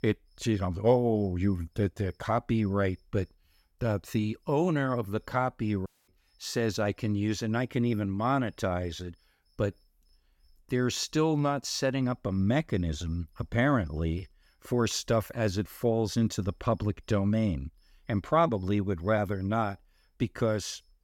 it. You know, oh, you the, the copyright, but the, the owner of the copyright says I can use it and I can even monetize it but they're still not setting up a mechanism apparently for stuff as it falls into the public domain and probably would rather not because